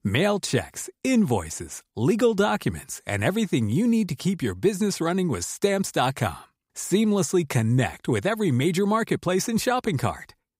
Mail checks, invoices, legal documents, and everything you need to keep your business running with Stamps.com seamlessly connect with every major marketplace and shopping cart.